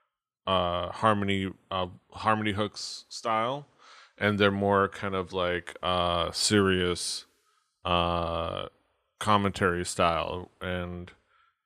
uh, harmony, uh, harmony hooks style, and they're more kind of like uh serious uh, commentary style, and